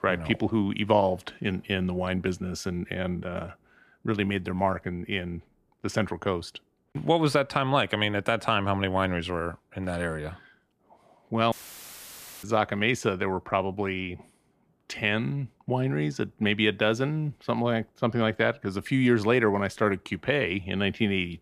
know. People who evolved in, in the wine business and and uh, really made their mark in in the Central Coast. What was that time like? I mean, at that time, how many wineries were in that area? Well, at Zaca Mesa, there were probably. 10 wineries maybe a dozen something like something like that because a few years later when i started coupe in